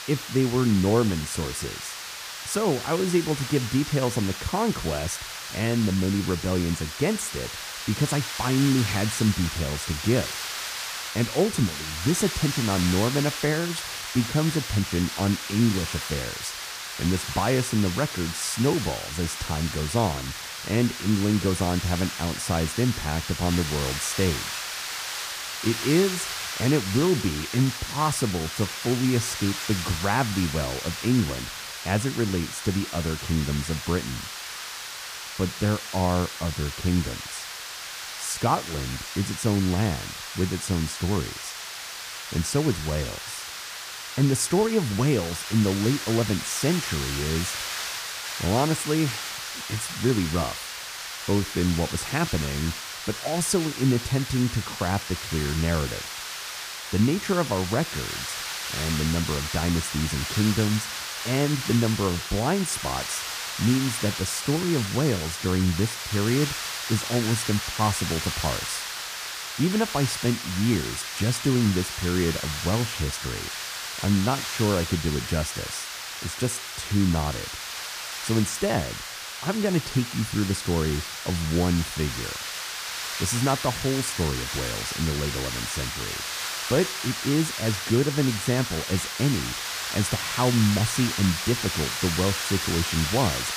if they were Norman sources. So I was able to give details on the conquest and the many rebellions against it because I finally had some details to give. And ultimately, this attention on Norman affairs becomes attention on English affairs. And this bias in the record snowballs as time goes on, and England goes on to have an outsized impact upon the world stage. It is, and it will be, impossible to fully escape the gravity well of England as it relates to the other kingdoms of Britain. But there are other kingdoms. Scotland is its own land with its own stories. And so is Wales. And the story of Wales in the late 11th century is, well, honestly, it's really rough, both in what was happening, but also in attempting to craft a clear narrative. The nature of our records, and the number of dynasties and kingdoms, and the number of blind spots means that the story of Wales during this period. Is almost impossible to parse. Even if I spent years just doing this period of Welsh history, I'm not sure I could do it justice. It's just too knotted. So instead, I'm going to take you through the story of one figure. This is not the whole story of Wales in the late 11th century, but it is as good of an example as any as to how messy and difficult the Welsh situation was